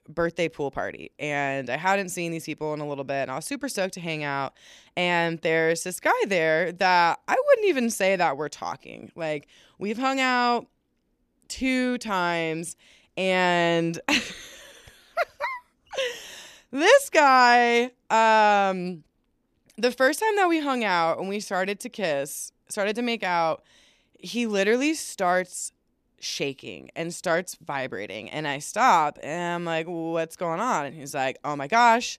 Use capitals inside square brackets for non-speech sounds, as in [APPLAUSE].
birthday pool party and i hadn't seen these people in a little bit and i was super stoked to hang out and there's this guy there that i wouldn't even say that we're talking like we've hung out two times and [LAUGHS] [LAUGHS] this guy um the first time that we hung out and we started to kiss started to make out he literally starts Shaking and starts vibrating, and I stop and I'm like, What's going on? And he's like, Oh my gosh,